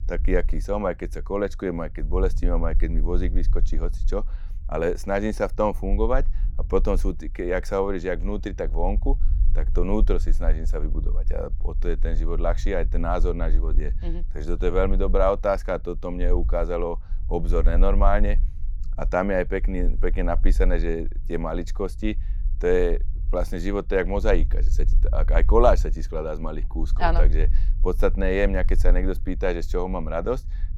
taký, aký som, aj keď sa kolečkujem, aj keď bolestím, aj keď mi vozík vyskočí, hoci čo. Ale snažím sa v tom fungovať. A potom, sú, jak sa hovorí, že ak vnútri, tak vonku, tak to vnútro si snažím sa vybudovať. A o to je ten život ľahší, aj ten názor na život je. Mm-hmm. Takže toto je veľmi dobrá otázka a toto mne ukázalo obzor nenormálne. A tam je aj pekný, pekne, napísané, že tie maličkosti, to je vlastne život, to je jak mozaíka, že sa ti, aj koláž sa ti skladá z malých kúskov. Takže podstatné je keď sa niekto spýta, že z čoho mám radosť,